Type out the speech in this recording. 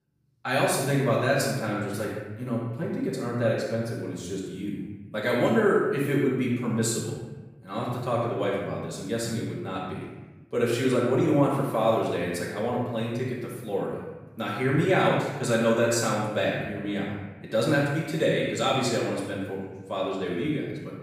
i also think about that sometimes where it's like you know plane tickets aren't that expensive when it's just you like, I wonder if it would be permissible, and I'll have to talk to the wife about this. I'm guessing it would not be. But if she was like, What do you want for Father's Day? And it's like, I want a plane ticket to Florida. Now, hear me out, because I know that sounds bad. Hear me out. It doesn't have to be today, because obviously I want to spend F- Father's Day with you guys, but